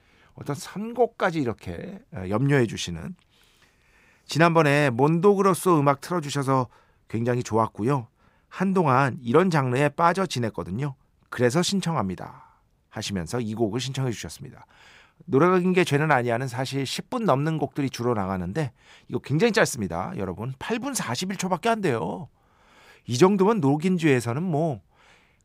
어떤 선곡까지 이렇게 염려해 주시는 지난번에 몬도그로스 음악 틀어주셔서 굉장히 좋았고요. 한동안 이런 장르에 빠져 지냈거든요. 그래서 신청합니다 하시면서 이 곡을 신청해 주셨습니다. 노래가 긴게 죄는 아니하는 사실 10분 넘는 곡들이 주로 나가는데 이거 굉장히 짧습니다 여러분 8분 41초밖에 안 돼요 이 정도면 노긴주에서는 뭐